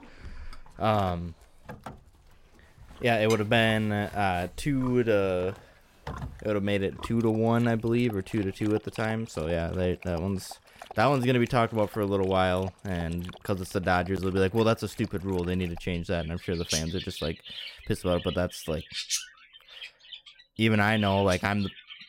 um yeah it would have been uh, two to it would have made it two to one i believe or two to two at the time so yeah they, that one's that one's going to be talked about for a little while and cuz it's the dodgers they'll be like well that's a stupid rule they need to change that and i'm sure the fans are just like pissed about it but that's like even I know, like I'm the,